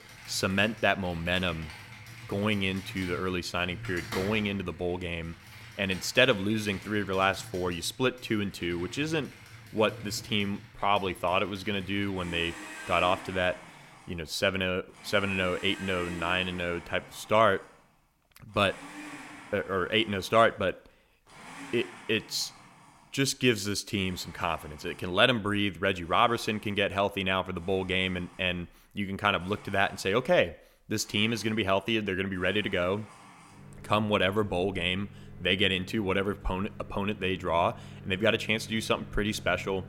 cement that momentum going into the early signing period going into the bowl game and instead of losing three of your last four you split two and two which isn't what this team probably thought it was going to do when they got off to that you know 7-0 7-0 8-0 9-0 type of start but or 8-0 start but it it's just gives this team some confidence it can let them breathe reggie robertson can get healthy now for the bowl game and and you can kind of look to that and say okay this team is going to be healthy. They're going to be ready to go. Come whatever bowl game they get into, whatever opponent opponent they draw, and they've got a chance to do something pretty special,